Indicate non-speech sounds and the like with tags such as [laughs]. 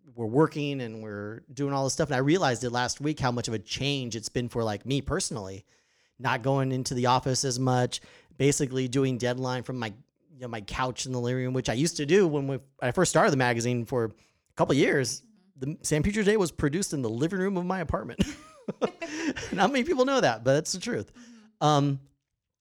we're working and we're doing all this stuff. And I realized it last week how much of a change it's been for like me personally, not going into the office as much, basically doing deadline from my you know my couch in the living room, which I used to do when, we, when I first started the magazine for a couple of years. The San Peters Day was produced in the living room of my apartment. [laughs] not many people know that, but that's the truth. Um,